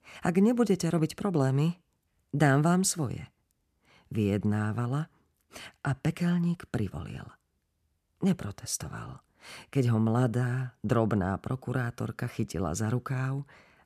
Ak nebudete robiť problémy, dám vám svoje. Vyjednávala a pekelník privolil. Neprotestoval, keď ho mladá, drobná prokurátorka chytila za rukáv